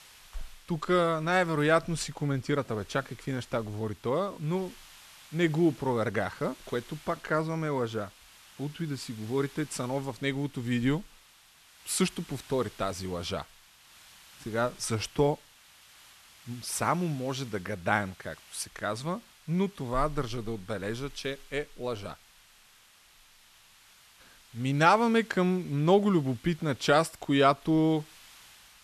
Тук най-вероятно си коментират бе, чак Чакай, какви неща говори той, но не го опровергаха, което пак казваме лъжа. И да си говорите, Цанов в неговото видео също повтори тази лъжа. Сега, защо? Само може да гадаем, както се казва, но това държа да отбележа, че е лъжа. Минаваме към много любопитна част, която